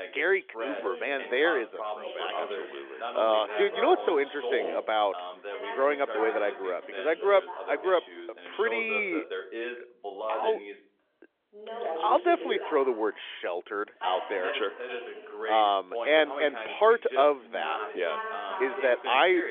Gary Cooper man there is a throwback absolutely uh dude, you know what's so interesting mm. about growing up the way that I grew up because I grew up I grew up pretty I'll I'll definitely throw the word sheltered out there sure um and and part of that yeah is that I